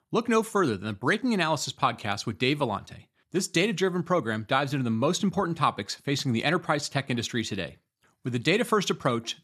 Look no further than the Breaking Analysis Podcast with Dave Vellante. This data-driven program dives into the most important topics facing the enterprise tech industry today. With a data-first approach